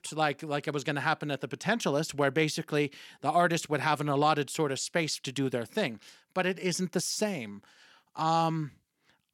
like like it was going to happen at the Potentialist, where basically the artist would have an allotted sort of space to do their thing. But it isn't the same. Um,